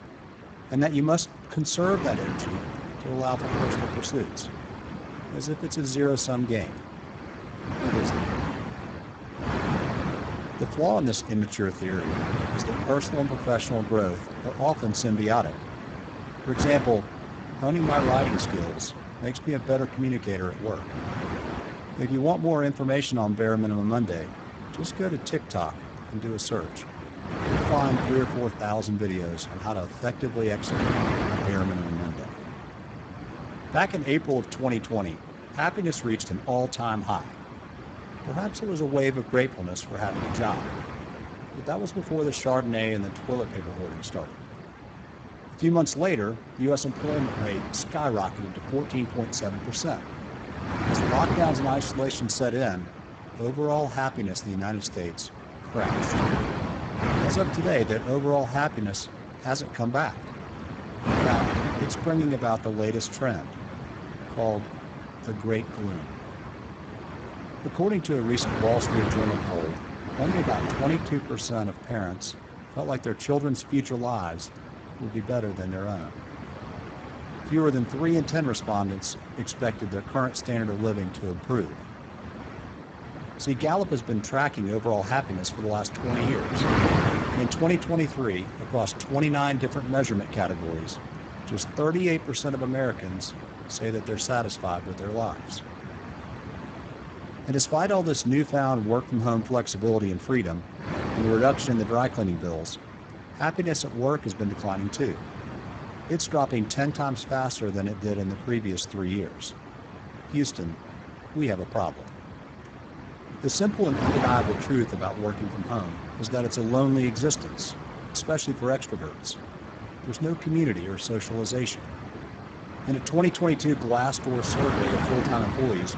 and that you must conserve that energy to allow for personal pursuits, as if it's a zero sum game. It isn't. The flaw in this immature theory is that personal and professional growth are often symbiotic. For example, honing my writing skills makes me a better communicator at work. If you want more information on Bare Minimum Monday, just go to TikTok and do a search you'll find three or four thousand videos on how to effectively execute a bare minimum monday back in april of 2020 happiness reached an all-time high perhaps it was a wave of gratefulness for having a job but that was before the chardonnay and the toilet paper hoarding started. a few months later the us employment rate skyrocketed to fourteen point seven percent as the lockdowns and isolation set in overall happiness in the united states crashed. As of today, that overall happiness hasn't come back. In fact, it's bringing about the latest trend called the Great Gloom. According to a recent Wall Street Journal poll, only about 22% of parents felt like their children's future lives would be better than their own. Fewer than 3 in 10 respondents expected their current standard of living to improve. See, Gallup has been tracking overall happiness for the last 20 years. And in 2023, across 29 different measurement categories, just 38% of Americans say that they're satisfied with their lives. And despite all this newfound work from home flexibility and freedom, and the reduction in the dry cleaning bills, happiness at work has been declining too. It's dropping 10 times faster than it did in the previous three years. Houston, we have a problem. The simple and undeniable truth about working from home is that it's a lonely existence, especially for extroverts. There's no community or socialization. In a 2022 Glassdoor survey of full time employees,